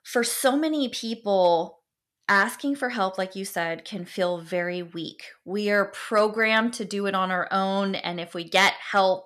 for so many people Asking for help, like you said, can feel very weak. We are programmed to do it on our own, and if we get help,